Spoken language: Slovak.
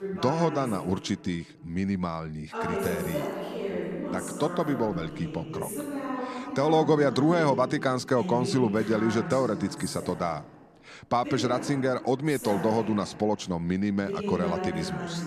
dohoda na určitých minimálnych kritérií. Tak toto by bol veľký pokrok. Teológovia druhého Vatikánskeho konsilu vedeli, že teoreticky sa to dá. Pápež Ratzinger odmietol dohodu na spoločnom minime ako relativizmus.